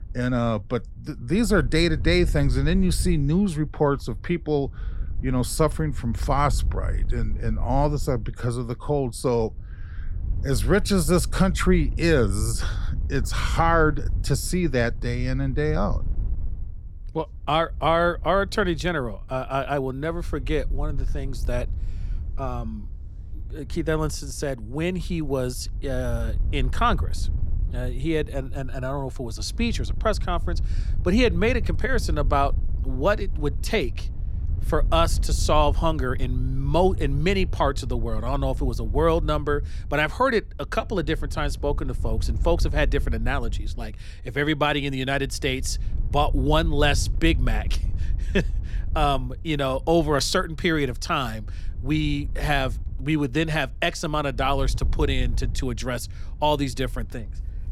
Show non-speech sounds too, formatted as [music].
and uh but th- these are day to day things and then you see news reports of people you know suffering from frostbite and and all this stuff because of the cold so as rich as this country is, it's hard to see that day in and day out. Well, our our, our attorney general, uh, I, I will never forget one of the things that um, Keith Ellinson said when he was uh, in Congress. Uh, he had, and, and, and I don't know if it was a speech or it was a press conference, but he had made a comparison about what it would take for us to solve hunger in mo- in many parts of the world I don't know if it was a world number but I've heard it a couple of different times spoken to folks and folks have had different analogies like if everybody in the United States bought one less big mac [laughs] um, you know over a certain period of time we have we would then have x amount of dollars to put in to to address all these different things